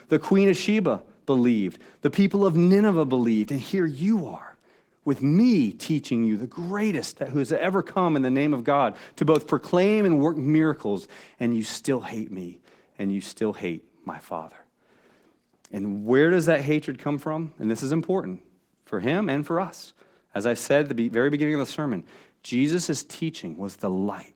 the Queen of Sheba believed, the people of Nineveh believed, and here you are with me teaching you the greatest that who has ever come in the name of God to both proclaim and work miracles, and you still hate me, and you still hate my father. And where does that hatred come from? And this is important for him and for us. As I said at the very beginning of the sermon, Jesus' teaching was the